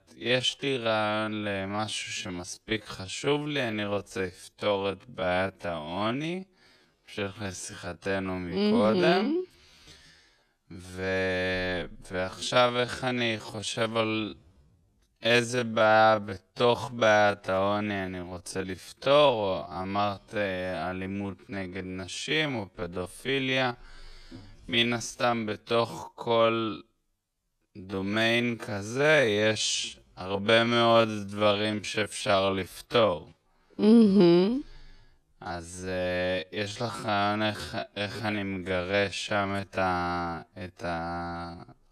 יש לי רעיון למשהו שמספיק חשוב לי, אני רוצה לפתור את בעיית העוני, אני לשיחתנו מקודם, mm-hmm. ו, ועכשיו איך אני חושב על איזה בעיה בתוך בעיית העוני אני רוצה לפתור, או, אמרת אלימות נגד נשים או פדופיליה, mm-hmm. מן הסתם בתוך כל דומיין כזה יש הרבה מאוד דברים שאפשר לפתור. Mm-hmm. אז uh, יש לך רעיון איך, איך אני מגרש שם את, ה, את